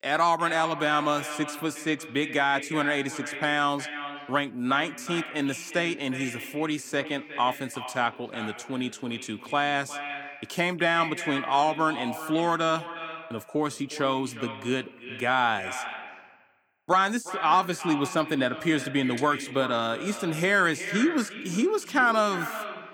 at Auburn, Alabama, six foot six, big guy, 286 pounds, ranked 19th in the state, and he's the 42nd offensive tackle in the 2022 class. He came down between Auburn and Florida, and of course he chose the good guys. Brian, this obviously was something that appears to be in the works, but uh, Easton Harris, he was he was kind of